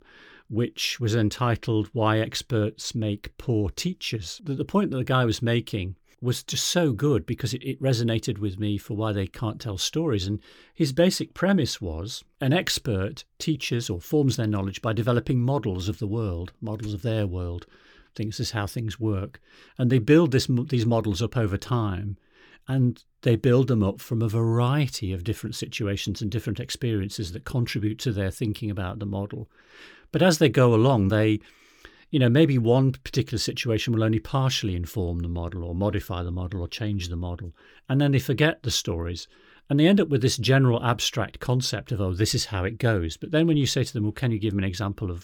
which was entitled "Why Experts Make Poor Teachers." The, the point that the guy was making. Was just so good because it, it resonated with me for why they can't tell stories. And his basic premise was an expert teaches or forms their knowledge by developing models of the world, models of their world. Thinks is how things work, and they build this, these models up over time, and they build them up from a variety of different situations and different experiences that contribute to their thinking about the model. But as they go along, they you know, maybe one particular situation will only partially inform the model or modify the model or change the model. And then they forget the stories and they end up with this general abstract concept of, oh, this is how it goes. But then when you say to them, well, can you give me an example of,